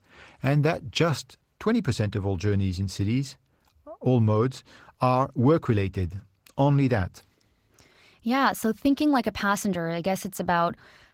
And that just 20% of all journeys in cities, all modes, are work-related. Only that. Yeah, so thinking like a passenger, I guess it's about